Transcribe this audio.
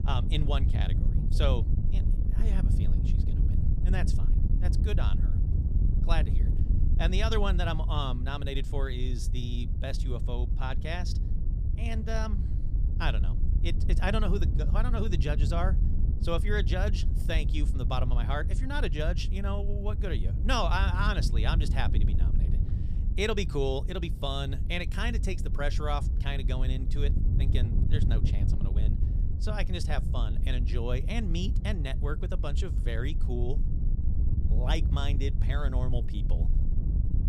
Um, in one category, so you know, I have a feeling she's going to win, and that's fine. That's good on her. Glad to hear it. And the other one that I'm um, nominated for is the best UFO podcast. And um, I don't know. It, it. I don't know who the. I don't know who the judges are. So if you're a judge, thank you from the bottom of my heart. If you're not a judge, you know what good are you? No, I, honestly, I'm just happy to be nominated. It'll be cool. It'll be fun. And it kind of takes the pressure off kind of going into it thinking there's no chance I'm going to win. So I can just have fun and enjoy and meet and network with a bunch of very cool like-minded paranormal people.